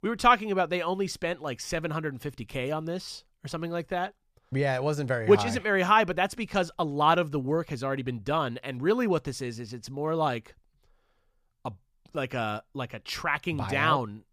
we were talking about they only spent like 750k on this or something like that yeah it wasn't very which high. which isn't very high but that's because a lot of the work has already been done and really what this is is it's more like a like a like a tracking Bio? down